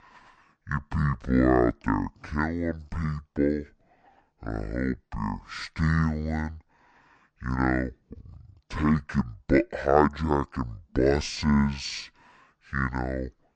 you people are out there killing people and i hope you're stealing you know taking bu- hijacking buses you know